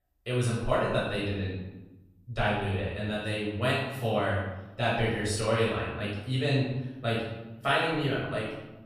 it was important that they didn't dilute it and that they went for that bigger storyline like even like finding nemo like